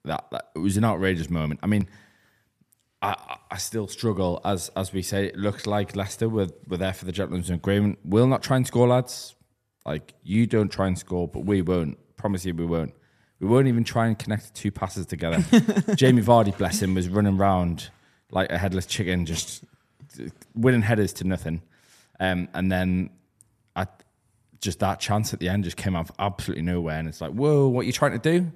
That, that it was an outrageous moment. I mean, I I still struggle as as we say. It looks like Leicester were were there for the gentleman's agreement. Will not try and score, lads. Like you don't try and score, but we won't. Promise you, we won't. We won't even try and connect the two passes together. Jamie Vardy, bless him, was running around like a headless chicken, just winning headers to nothing, um, and then I. Just that chance at the end just came out of absolutely nowhere, and it's like, whoa! What are you trying to do?